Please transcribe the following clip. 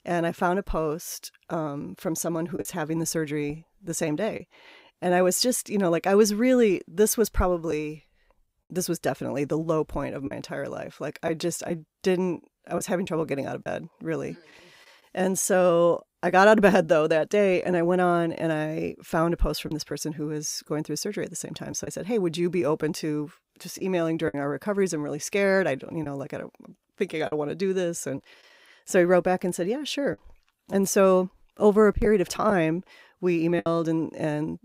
and I found a post um, from someone who was having the surgery the same day. And I was just, you know, like I was really, this was probably, this was definitely the low point of my entire life. Like I just, I didn't, I was having trouble getting out of bed, really. Mm-hmm. And so I got out of bed though that day and I went on and I found a post from this person who was going through surgery at the same time. So I said, hey, would you be open to just emailing during our recoveries? I'm really scared. I don't, you know, like I don't, I'm thinking I don't want to do this. And so he wrote back and said, yeah, sure. And so over a period of time, we emailed and, and